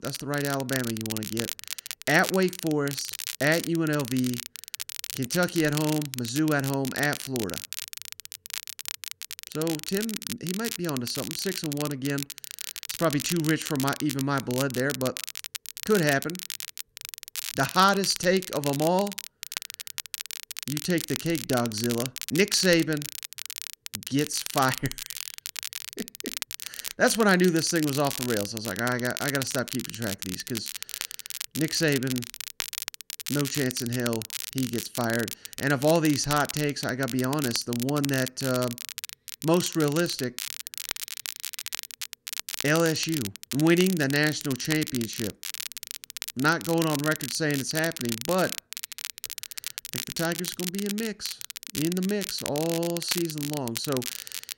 that's the right alabama you want to get. at wake forest. at unlv. kentucky at home. mizzou at home. at florida. so tim, he might be onto to something. six and one again. it's probably too rich for my even my blood there. but could happen. the hottest take of them all. you take the cake, dogzilla. nick saban gets fired. That's when I knew this thing was off the rails. I was like, all right, I got, I got to stop keeping track of these because Nick Saban, no chance in hell, he gets fired. And of all these hot takes, I got to be honest, the one that uh, most realistic, LSU winning the national championship, not going on record saying it's happening, but I think the Tigers are going to be in mix, in the mix all season long. So